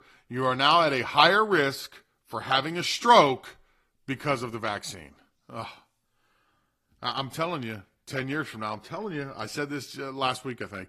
you are now at a higher risk for having a stroke because of the vaccine. I- I'm telling you, 10 years from now, I'm telling you, I said this uh, last week, I